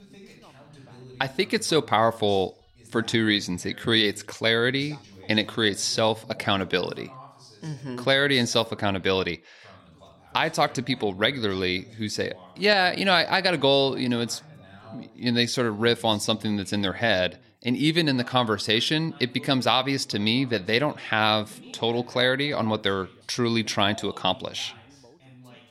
I think it's so powerful for two reasons it creates clarity and it creates self accountability. Mm-hmm. Clarity and self accountability. I talk to people regularly who say, Yeah, you know, I, I got a goal, you know, it's and they sort of riff on something that's in their head and even in the conversation it becomes obvious to me that they don't have total clarity on what they're truly trying to accomplish